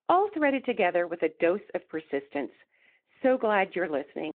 all threaded together with a dose of persistence. So glad you're listening